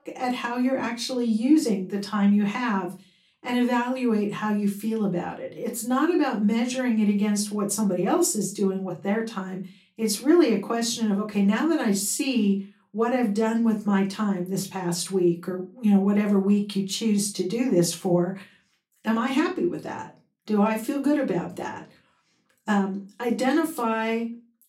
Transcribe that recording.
at how you're actually using the time you have and evaluate how you feel about it it's not about measuring it against what somebody else is doing with their time it's really a question of okay now that i see what i've done with my time this past week or you know whatever week you choose to do this for am i happy with that do i feel good about that um, identify